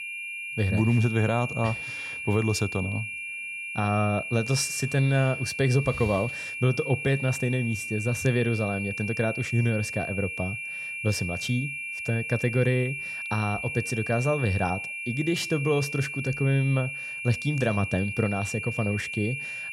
Vyhráš. budu muset vyhrát a povedlo se to, no. A letos si ten úspěch zopakoval, bylo to opět na stejném místě, zase v Jeruzalémě, tentokrát už juniorská Evropa, byl si mladší v té kategorii a opět si dokázal vyhrát, i když to bylo s trošku takovým lehkým dramatem pro nás jako fanoušky,